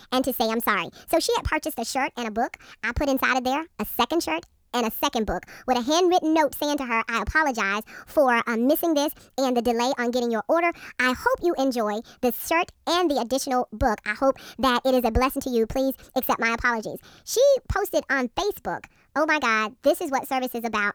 and to say I'm sorry. So she had purchased a shirt and a book. I put inside of there a second shirt and a second book with a handwritten note saying to her, I apologize for uh, missing this and the delay on getting your order. I hope you enjoy the shirt and the additional book. I hope that it is a blessing to you. Please accept my apologies. She posted on Facebook, oh my God, this is what service is about.